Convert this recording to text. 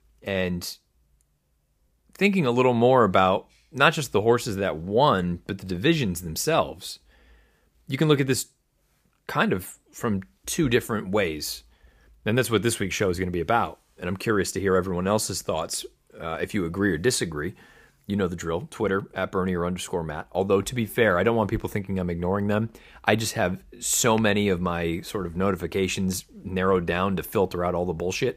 and thinking a little more about not just the horses that won, but the divisions themselves. You can look at this kind of from two different ways. And that's what this week's show is going to be about. And I'm curious to hear everyone else's thoughts. Uh, if you agree or disagree, you know the drill Twitter at Bernie or underscore Matt. Although, to be fair, I don't want people thinking I'm ignoring them. I just have so many of my sort of notifications narrowed down to filter out all the bullshit.